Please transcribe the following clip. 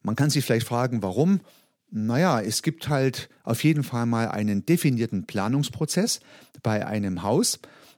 Man kann sich vielleicht fragen, warum? Naja, es gibt halt auf jeden Fall mal einen definierten Planungsprozess bei einem Haus,